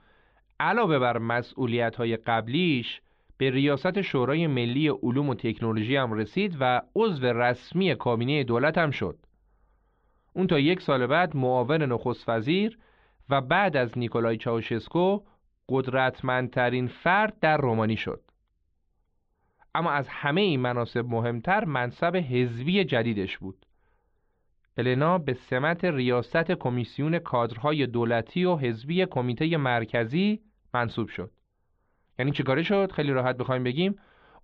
علاوه بر مسئولیت قبلیش به ریاست شورای ملی علوم و تکنولوژی هم رسید و عضو رسمی کابینه دولت هم شد. اون تا یک سال بعد معاون نخست وزیر و بعد از نیکولای چاوشسکو قدرتمندترین فرد در رومانی شد. اما از همه این مناسب مهمتر منصب حزبی جدیدش بود. النا به سمت ریاست کمیسیون کادرهای دولتی و حزبی کمیته مرکزی منصوب شد. یعنی کاری شد خیلی راحت بخوایم بگیم